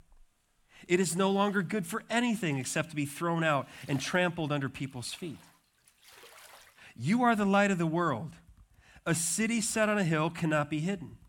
It is no longer good for anything except to be thrown out and trampled under people's feet. You are the light of the world. A city set on a hill cannot be hidden.